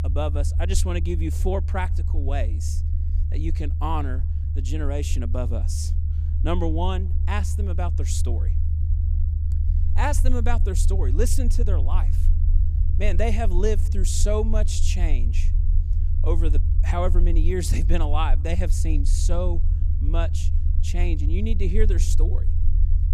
above us. I just want to give you four practical ways that you can honor the generation above us. Number 1, ask them about their story. Ask them about their story. Listen to their life. Man, they have lived through so much change over the however many years they've been alive. They have seen so much change, and you need to hear their story.